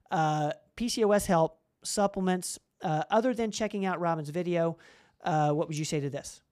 PCOS help supplements uh other than checking out Robin's video, uh what would you say to this?